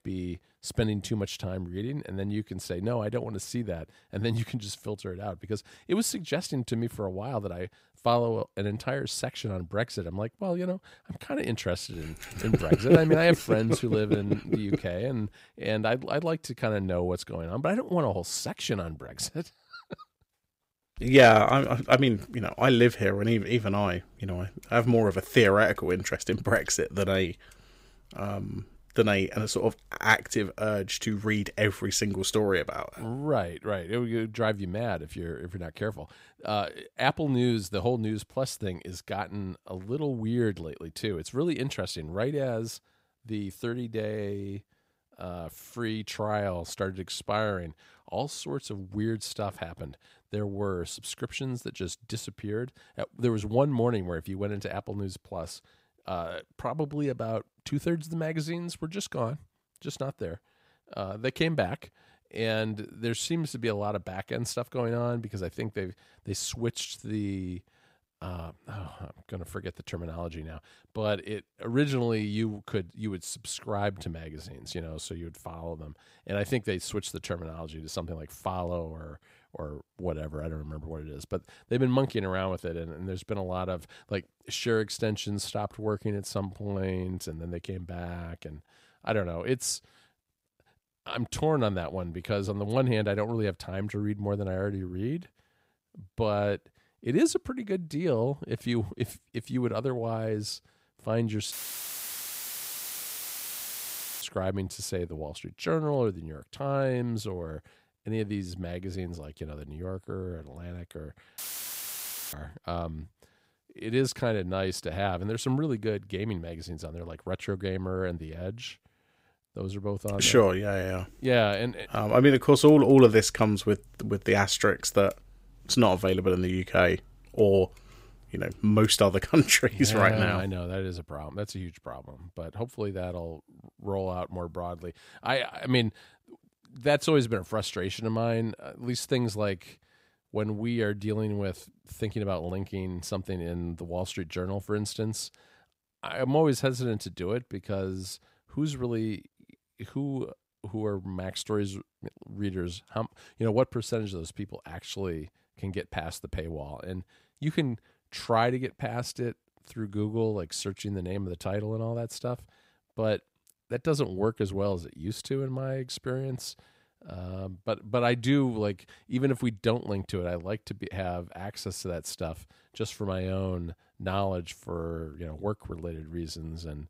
be spending too much time reading, and then you can say, "No, I don't want to see that," and then you can just filter it out. Because it was suggesting to me for a while that I follow an entire section on Brexit. I'm like, "Well, you know, I'm kind of interested in, in Brexit. I mean, I have friends who live in the UK, and and I'd, I'd like to kind of know what's going on, but I don't want a whole section on Brexit." Yeah, I, I mean, you know, I live here, and even even I, you know, I have more of a theoretical interest in Brexit than a, um, than a and a sort of active urge to read every single story about it. Right, right. It would drive you mad if you're if you're not careful. Uh, Apple News, the whole News Plus thing, has gotten a little weird lately too. It's really interesting. Right as the thirty day, uh, free trial started expiring, all sorts of weird stuff happened. There were subscriptions that just disappeared. There was one morning where, if you went into Apple News Plus, uh, probably about two thirds of the magazines were just gone, just not there. Uh, they came back, and there seems to be a lot of back end stuff going on because I think they they switched the. Uh, oh, I'm going to forget the terminology now, but it originally you could you would subscribe to magazines, you know, so you would follow them, and I think they switched the terminology to something like follow or or whatever i don't remember what it is but they've been monkeying around with it and, and there's been a lot of like share extensions stopped working at some point and then they came back and i don't know it's i'm torn on that one because on the one hand i don't really have time to read more than i already read but it is a pretty good deal if you if if you would otherwise find yourself subscribing to say the wall street journal or the new york times or any of these magazines, like you know, the New Yorker, or Atlantic, or are, um, it is kind of nice to have. And there's some really good gaming magazines on there, like Retro Gamer and The Edge. Those are both on. Sure, there. yeah, yeah, yeah. And um, I mean, of course, all, all of this comes with with the asterisk that it's not available in the UK or you know most other countries yeah, right now. I know that is a problem. That's a huge problem. But hopefully, that'll roll out more broadly. I I mean that's always been a frustration of mine at least things like when we are dealing with thinking about linking something in the wall street journal for instance i'm always hesitant to do it because who's really who who are Mac stories readers how you know what percentage of those people actually can get past the paywall and you can try to get past it through google like searching the name of the title and all that stuff but that doesn't work as well as it used to in my experience. Uh, but, but I do like, even if we don't link to it, I like to be, have access to that stuff just for my own knowledge for, you know, work related reasons. And,